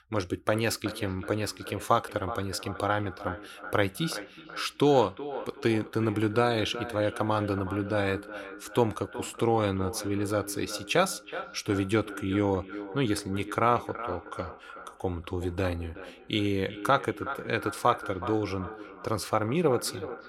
может быть, по нескольким, по нескольким факторам, по нескольким параметрам, пройтись? Что ты, ты наблюдаешь, и твоя команда наблюдает в том, как устроена цивилизация сейчас, что ведет к ее, ну если не к краху, то к, к какому-то увяданию? И как этот, этот фактор должен трансформироваться?